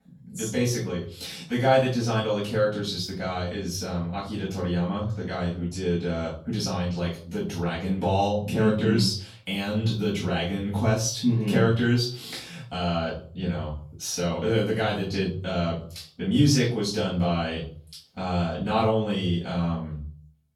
basically the guy that designed all the characters is the guy is um akira toriyama the guy who did uh who designed like the dragon ball characters mm-hmm. and the dragon quest mm-hmm. characters uh you know so the, the guy that did uh the music was done by uh not only um